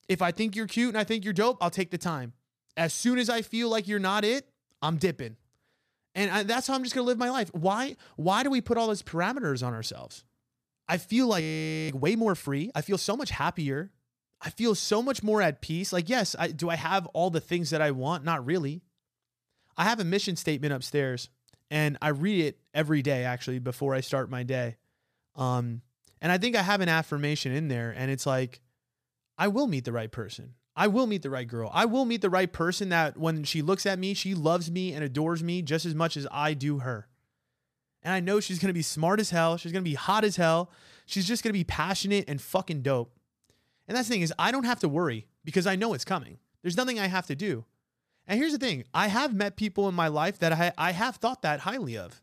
If I think you're cute and I think you're dope, I'll take the time. As soon as I feel like you're not it, I'm dipping And I, that's how I'm just gonna live my life. why Why do we put all those parameters on ourselves? I feel like way more free. I feel so much happier. I feel so much more at peace. Like, yes, I, do I have all the things that I want? Not really. I have a mission statement upstairs and I read it every day, actually, before I start my day. Um, and I think I have an affirmation in there and it's like, I will meet the right person. I will meet the right girl. I will meet the right person that when she looks at me, she loves me and adores me just as much as I do her. And I know she's gonna be smart as hell, she's gonna be hot as hell, she's just gonna be passionate and fucking dope. And that's the thing is I don't have to worry because I know it's coming. There's nothing I have to do. And here's the thing I have met people in my life that I, I have thought that highly of.